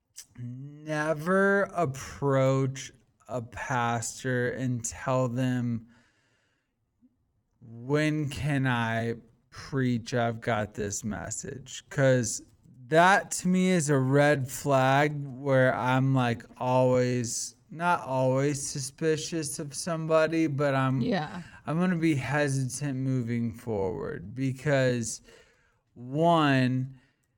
never approach a pastor and tell them when can I preach? I've got this message. Cuz that to me is a red flag where I'm like always not always suspicious of somebody, but I'm yeah. I'm going to be hesitant moving forward because one